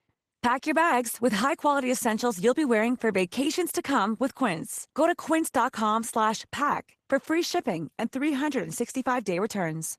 pack your bags with high quality essentials you'll be wearing for vacations to come with quince go to quince.com slash pack for free shipping and 365 day returns